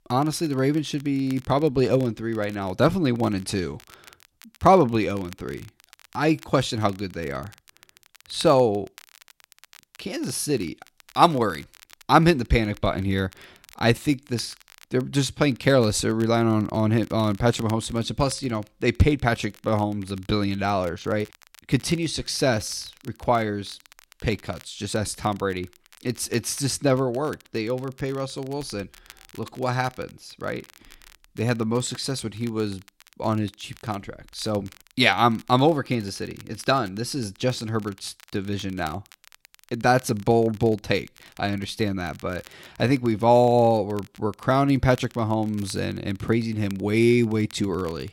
Honestly, the Ravens should be probably 0 3 right now. Definitely 1 2. Probably 0 3. I question how good they are. So Kansas City, I'm worried. I'm hitting the panic button here. I think this they're just playing careless. They're relying on, on him on Patrick Mahomes too much. And plus, you know, they paid Patrick Mahomes a billion dollars, right? Continued success requires pay cuts, just ask Tom Brady. It's it's just never worked. They overpay Russell Wilson. Look what happens, right? They had the most success when he was on his cheap contract. So yeah, I'm I'm over Kansas City. It's done. This is Justin Herbert's division now that's a bold, bold take. i understand that, but i think we've all, we're, we're crowning patrick mahomes and, and praising him way, way too early.